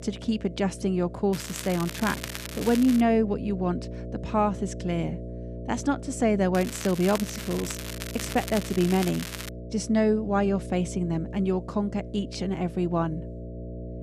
to keep adjusting your course to stay on track, but when you know what you want, the path is clear. That's not to say there won't still be obstacles, expect there to be many. Just know why you're facing them and you'll conquer each and every one.